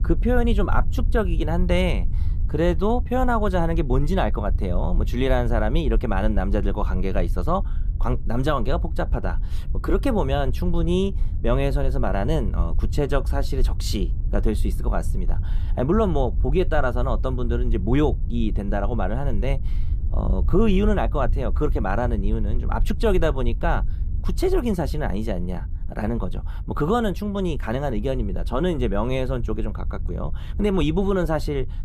그 표현이 좀 압축적이긴 한데 그래도 표현하고자 하는 게 뭔지는 알것 같아요. 뭐 줄리라는 사람이 이렇게 많은 남자들과 관계가 있어서 남자 관계가 복잡하다. 뭐 그렇게 보면 충분히 명예훼손에서 말하는 어 구체적 사실의 적시가 될수 있을 것 같습니다. 물론 뭐 보기에 따라서는 어떤 분들은 이제 모욕이 된다라고 말을 하는데. 어, 그 이유는 알것 같아요. 그렇게 말하는 이유는 좀 압축적이다 보니까 구체적인 사실은 아니지 않냐라는 거죠. 뭐, 그거는 충분히 가능한 의견입니다. 저는 이제 명예훼손 쪽에 좀 가깝고요. 근데 뭐, 이 부분은 사실